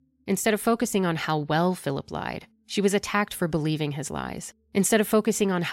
Instead of focusing on how well Philip lied, she was attacked for believing his lies. Instead of focusing on